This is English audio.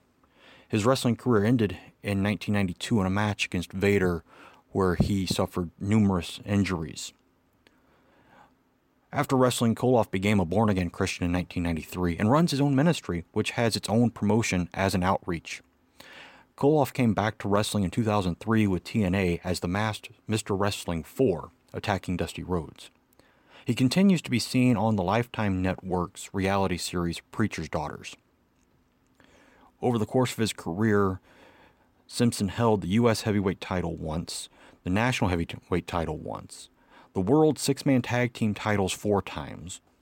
His wrestling career ended in 1992 in a match against Vader, where he suffered numerous injuries. After wrestling, Koloff became a born-again Christian in 1993 and runs his own ministry, which has its own promotion as an outreach. Koloff came back to wrestling in 2003 with TNA as the masked Mr. Wrestling 4, attacking Dusty Rhodes. He continues to be seen on the Lifetime Network's reality series Preacher's Daughters. Over the course of his career, Simpson held the U.S. heavyweight title once, National heavyweight title once, the world six-man tag team titles four times,